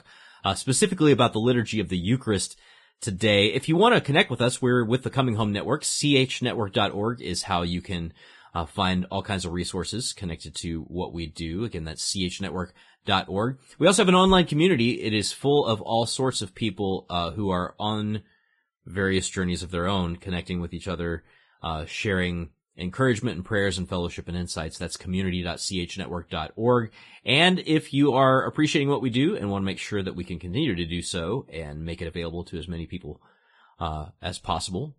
uh, specifically about the liturgy of the Eucharist. Today, if you want to connect with us, we're with the Coming Home Network. chnetwork.org is how you can uh, find all kinds of resources connected to what we do. Again, that's chnetwork.org. We also have an online community. It is full of all sorts of people uh, who are on various journeys of their own connecting with each other, uh, sharing encouragement and prayers and fellowship and insights that's community.chnetwork.org and if you are appreciating what we do and want to make sure that we can continue to do so and make it available to as many people uh, as possible